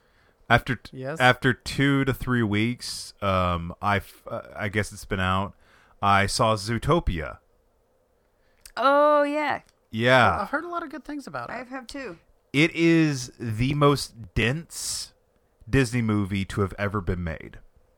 After yes. after 2 to 3 weeks, um I uh, I guess it's been out. I saw Zootopia. Oh, yeah. Yeah. I've heard a lot of good things about it. I have, too. It is the most dense Disney movie to have ever been made.